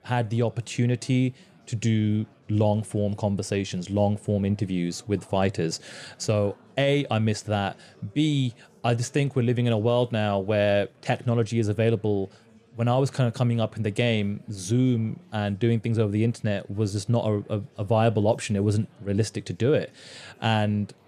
had the opportunity to do long form conversations, long form interviews with fighters. So A, I missed that. B, I just think we're living in a world now where technology is available. When I was kind of coming up in the game, Zoom and doing things over the internet was just not a, a viable option. It wasn't realistic to do it. And